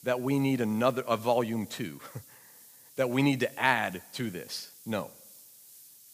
that we need another, a volume two, that we need to add to this. No.